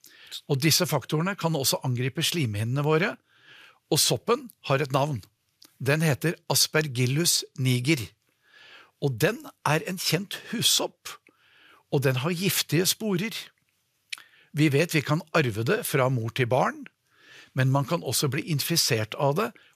Og disse faktorene kan også angripe slimhinnene våre. Og soppen har et navn. Den heter aspergillus niger. Og den er en kjent hussopp. Og Den har giftige sporer. Vi vet vi kan arve det fra mor til barn, men man kan også bli infisert av det.